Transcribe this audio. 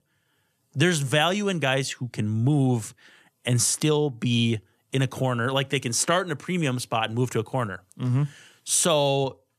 There's value in guys who can move and still be in a corner. Like they can start in a premium spot and move to a corner. Mm-hmm. So